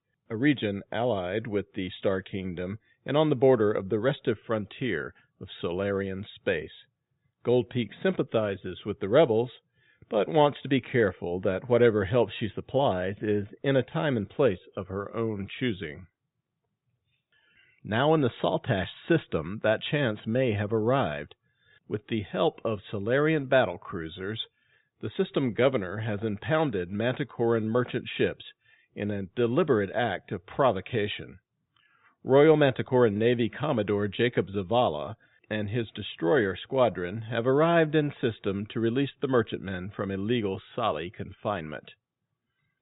a region allied with the Star Kingdom and on the border of the restive frontier of Solarian space. Goldpeak sympathizes with the rebels but wants to be careful that whatever help she supplies is in a time and place of her own choosing now in the saltash system that chance may have arrived. with the help of solarian battle cruisers the system governor has impounded manticoran merchant ships in a deliberate act of provocation royal manticoran navy commodore jacob zavala and his destroyer squadron have arrived in system to release the merchantmen from illegal sally confinement